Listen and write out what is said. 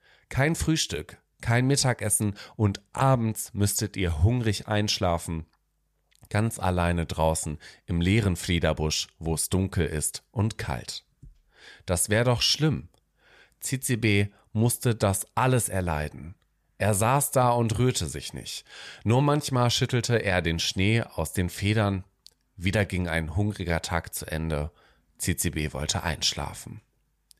Kein Frühstück, kein Mittagessen und abends müsstet ihr hungrig einschlafen. Ganz alleine draußen im leeren Flederbusch, wo es dunkel ist und kalt. Das wäre doch schlimm. CCB musste das alles erleiden. Er saß da und rührte sich nicht. Nur manchmal schüttelte er den Schnee aus den Federn. Wieder ging ein hungriger Tag zu Ende. CCB wollte einschlafen.